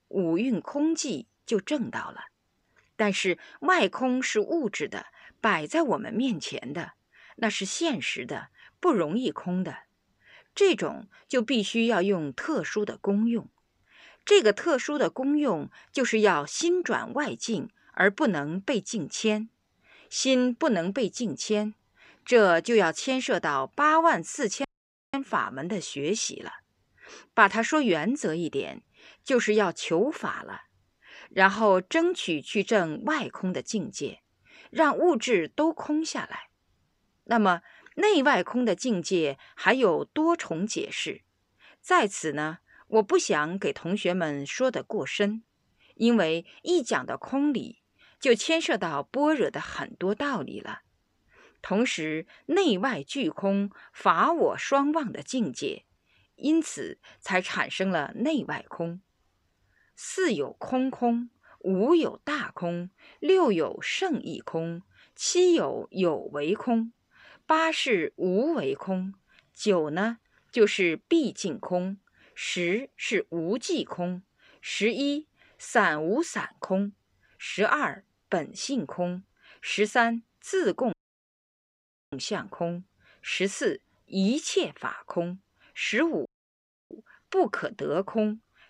、五蕴空寂，就正到了。但是，外空是物质的，摆在我们面前的，那是现实的，不容易空的。这种就必须要用特殊的功用。这个特殊的功用，就是要心转外境，而不能被境迁。心不能被境牵，这就要牵涉到八万四千法门的学习了。把它说原则一点，就是要求法了，然后争取去证外空的境界，让物质都空下来。那么内外空的境界还有多重解释，在此呢，我不想给同学们说得过深，因为一讲到空里。就牵涉到般若的很多道理了，同时内外俱空法我双忘的境界，因此才产生了内外空。四有空空，五有大空，六有胜意空，七有有为空，八是无为空，九呢就是毕竟空，十是无际空，十一散无散空，十二。本性空，十三自共相空，十四一切法空，十五不可得空